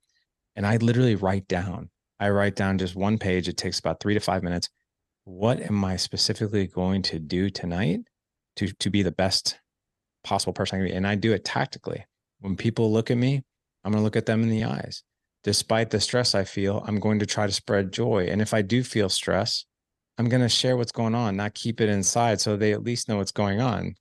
And I literally write down, I write down just one page. It takes about three to five minutes. What am I specifically going to do tonight to to be the best possible person I can be? And I do it tactically. When people look at me, I'm going to look at them in the eyes, despite the stress I feel. I'm going to try to spread joy, and if I do feel stress, I'm going to share what's going on, not keep it inside, so they at least know what's going on.